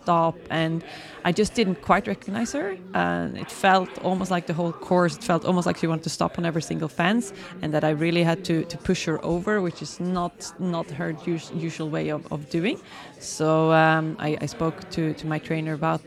and i just didn't quite recognize her and it felt almost like the whole course it felt almost like she wanted to stop on every single fence and that i really had to, to push her over which is not, not her us- usual way of, of doing so um, I, I spoke to to, to my trainer about